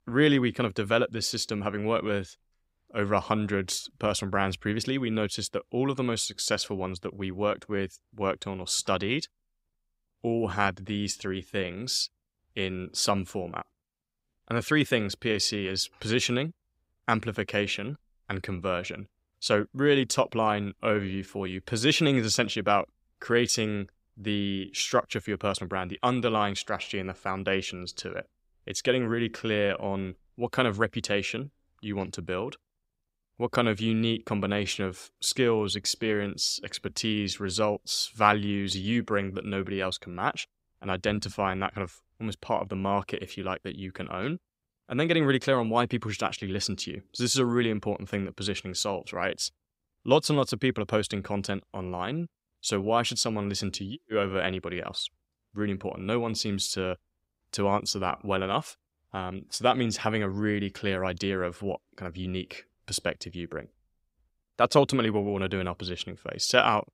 really, we kind of developed this system having worked with. Over a hundred personal brands previously, we noticed that all of the most successful ones that we worked with, worked on, or studied all had these three things in some format. And the three things PAC is positioning, amplification, and conversion. So really top line overview for you. Positioning is essentially about creating the structure for your personal brand, the underlying strategy and the foundations to it. It's getting really clear on what kind of reputation you want to build what kind of unique combination of skills experience expertise results values you bring that nobody else can match and identifying that kind of almost part of the market if you like that you can own and then getting really clear on why people should actually listen to you so this is a really important thing that positioning solves right it's lots and lots of people are posting content online so why should someone listen to you over anybody else really important no one seems to to answer that well enough um, so that means having a really clear idea of what kind of unique perspective you bring. that's ultimately what we want to do in our positioning phase, set out